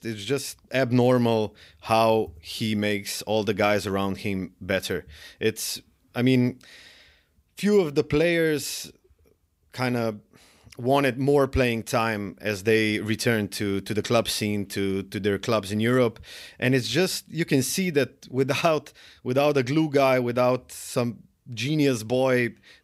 it's just abnormal how he makes all the guys around him better. It's I mean, few of the players kind of. Wanted more playing time as they returned to to the club scene to to their clubs in Europe, and it's just you can see that without without a glue guy, without some genius boy